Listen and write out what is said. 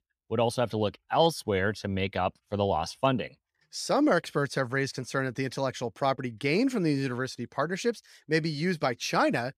would also have to look elsewhere to make up for the lost funding. Some experts have raised concern that the intellectual property gained from these university partnerships may be used by China